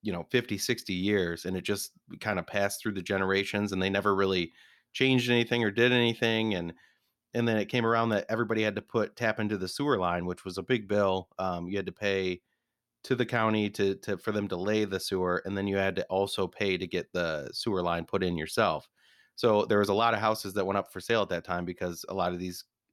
you know 50 60 years and it just kind of passed through the generations and they never really changed anything or did anything and and then it came around that everybody had to put tap into the sewer line which was a big bill um you had to pay to the county to, to for them to lay the sewer, and then you had to also pay to get the sewer line put in yourself. So there was a lot of houses that went up for sale at that time because a lot of these